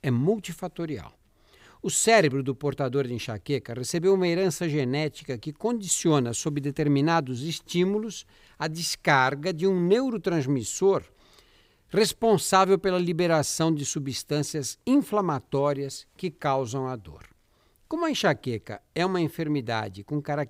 É multifatorial. O cérebro do portador de enxaqueca recebeu uma herança genética que condiciona, sob determinados estímulos, a descarga de um neurotransmissor. Responsável pela liberação de substâncias inflamatórias que causam a dor. Como a enxaqueca é uma enfermidade com